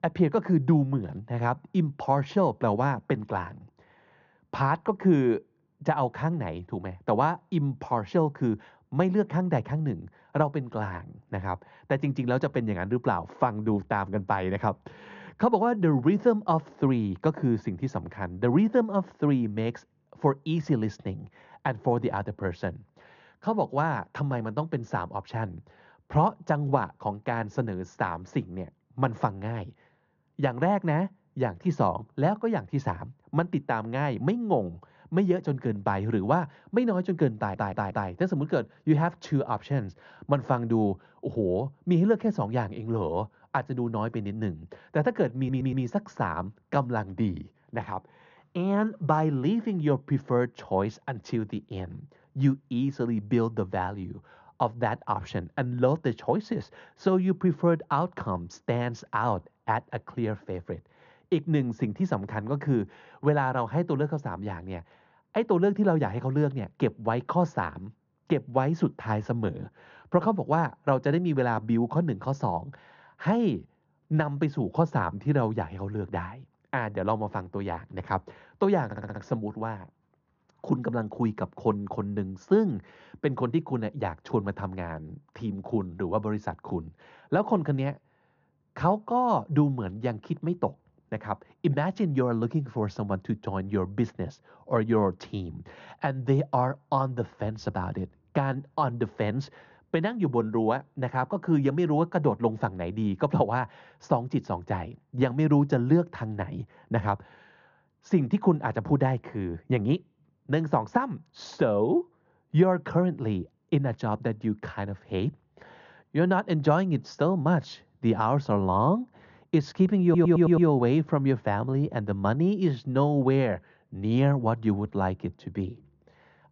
appear ก็คือดูเหมือนนะครับ impartial แปลว่าเป็นกลาง part ก็คือจะเอาข้างไหนถูกไหมแต่ว่า impartial คือไม่เลือกข้างใดข้างหนึ่งเราเป็นกลางนะครับแต่จริงๆแล้วจะเป็นอย่างนั้นหรือเปล่าฟังดูตามกันไปนะครับเขาบอกว่า the rhythm of three ก็คือสิ่งที่สำคัญ the rhythm of three makes for easy listening and for the other person เขาบอกว่าทำไมมันต้องเป็น3ามออปชันเพราะจังหวะของการเสนอ3สิ่งเนี่ยมันฟังง่ายอย่างแรกนะอย่างที่2แล้วก็อย่างที่3มันติดตามง่ายไม่งงไม่เยอะจนเกินไปหรือว่าไม่น้อยจนเกินไปถ้าสมมุติเกิด you have two options มันฟังดูโอ้โหมีให้เลือกแค่2อย่างเองเหรออาจจะดูน้อยไปนิดหนึ่งแต่ถ้าเกิดมีสัก3กําลังดีนะครับ and by leaving your preferred choice until the end you easily build the value of that option and load the choices so your preferred outcome stands out at a clear favorite อีกหนึ่งสิ่งที่สําคัญก็คือเวลาเราให้ตัวเลือกเขาสามอย่างเนี่ยไอตัวเลือกที่เราอยากให้เขาเลือกเนี่ยเก็บไว้ข้อ3เก็บไว้สุดท้ายเสมอเพราะเขาบอกว่าเราจะได้มีเวลาบิวข้อ1ข้อ2ให้นําไปสู่ข้อ3ที่เราอยากให้เขาเลือกได้อ่าเดี๋ยวเรามาฟังตัวอย่างนะครับตัวอย่างสมมุติว่าคุณกําลังคุยกับคนคนหนึ่งซึ่งเป็นคนที่คุณอยากชวนมาทํางานทีมคุณหรือว่าบริษัทคุณแล้วคนคนนี้เขาก็ดูเหมือนยังคิดไม่ตกนะครับ imagine you r e looking for someone to join your business or your team and they are on the fence about it การ on the fence เป็นนั่งอยู่บนรั้วนะครับก็คือยังไม่รู้ว่ากระโดดลงฝั่งไหนดีก็เพราะว่าสองจิตสองใจยังไม่รู้จะเลือกทางไหนนะครับสิ่งที่คุณอาจจะพูดได้คืออย่างนี้หนึ่งสองซำ so you're currently in a job that you kind of hate you're not enjoying it so much the hours are long is t keeping you away from your family and the money is nowhere near what you would like it to be